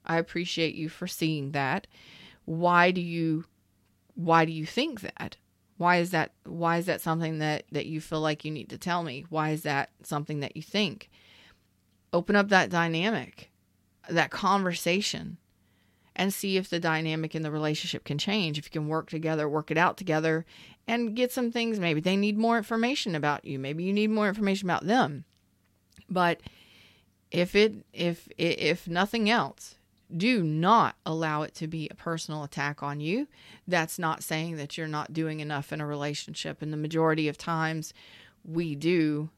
I appreciate you for seeing that. Why do you why do you think that? Why is that why is that something that that you feel like you need to tell me? Why is that something that you think?" Open up that dynamic, that conversation and see if the dynamic in the relationship can change if you can work together, work it out together and get some things maybe they need more information about you maybe you need more information about them but if it if, if if nothing else do not allow it to be a personal attack on you that's not saying that you're not doing enough in a relationship And the majority of times we do